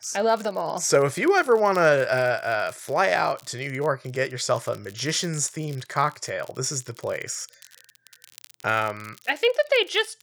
I love them all. So, if you ever want to uh, uh, fly out to New York and get yourself a magician's themed cocktail, this is the place. Um, I think that they just